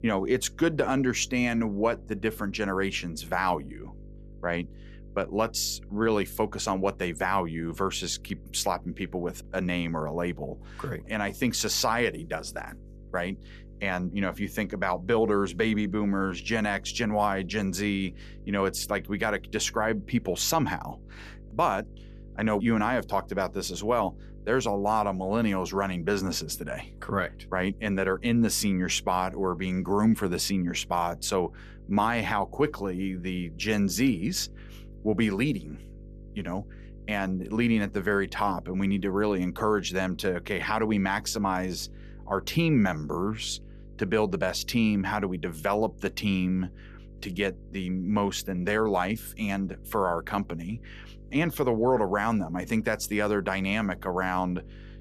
you know, it's good to understand what the different generations value, right? But let's really focus on what they value versus keep slapping people with a name or a label. Great. And I think society does that, right? And, you know, if you think about builders, baby boomers, Gen X, Gen Y, Gen Z, you know, it's like we got to describe people somehow. But I know you and I have talked about this as well. There's a lot of millennials running businesses today. Correct. Right. And that are in the senior spot or being groomed for the senior spot. So, my how quickly the Gen Zs will be leading, you know, and leading at the very top. And we need to really encourage them to, okay, how do we maximize our team members to build the best team? How do we develop the team to get the most in their life and for our company? and for the world around them. I think that's the other dynamic around,